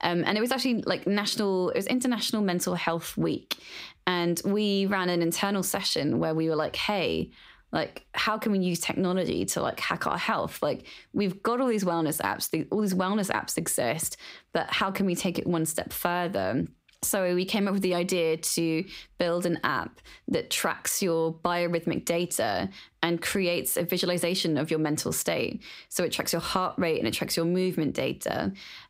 um and it was actually like national it was international mental health week and we ran an internal session where we were like hey like how can we use technology to like hack our health like we've got all these wellness apps the, all these wellness apps exist but how can we take it one step further so we came up with the idea to build an app that tracks your biorhythmic data and creates a visualization of your mental state. So it tracks your heart rate and it tracks your movement data.